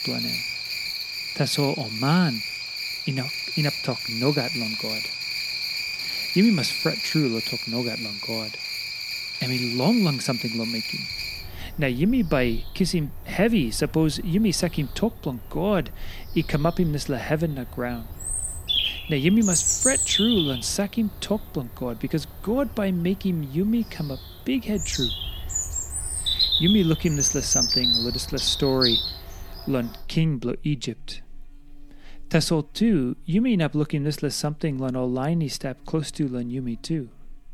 planem. Taso oman man, inap tok nogat long god. Yumi must fret true lo talk nogat long god. Emi long long something make him Now yumi by kiss him heavy suppose he yumi suck him talk long god, e come up him this la heaven na ground. Now yumi must fret true, lun Sakim talk blunt God, because God by making Yumi come a big head true. Yumi looking him this something, lotus less story, lon king blue Egypt. Tasol too, yomi nap look him this something, lun all step close to lon Yumi too.